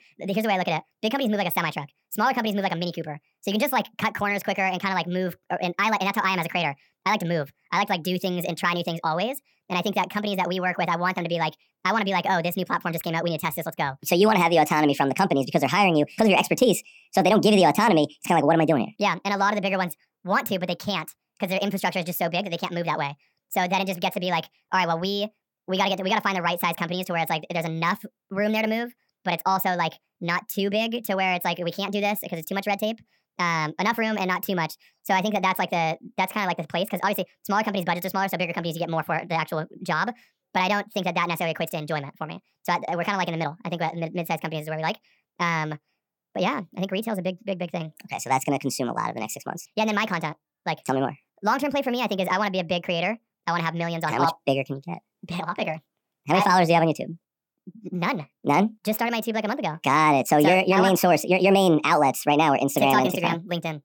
here's the way I look at it big companies move like a semi truck, smaller companies move like a mini Cooper. So you can just like cut corners quicker and kind of like move or, and I li- and that's how I am as a creator. I like to move. I like to like do things and try new things always. And I think that companies that we work with, I want them to be like, I want to be like, oh, this new platform just came out, We need to test this, let's go." So you want to have the autonomy from the companies because they're hiring you because of your expertise. So if they don't give you the autonomy, it's kind of like, what am I doing here? Yeah, And a lot of the bigger ones want to, but they can't because their infrastructure is just so big that they can't move that way. So then it just gets to be like, all right, well, we, we got to get to, we got to find the right size companies to where it's like, there's enough room there to move, but it's also like not too big to where it's like, we can't do this because it's too much red tape, um, enough room and not too much. So I think that that's like the, that's kind of like the place. Cause obviously smaller companies, budgets are smaller. So bigger companies, you get more for the actual job, but I don't think that that necessarily equates to enjoyment for me so I, we're kind of like in the middle i think what mid, mid-sized companies is where we like um but yeah i think retail is a big big big thing okay so that's going to consume a lot of the next six months yeah and then my content like tell me more long-term play for me i think is i want to be a big creator i want to have millions on how all, much bigger can you get a lot bigger how many I, followers do you have on youtube none None. Just started my YouTube like a month ago. Got it. So, so your your I main source, your your main outlets right now are Instagram, TikTok, and Instagram, TikTok. LinkedIn.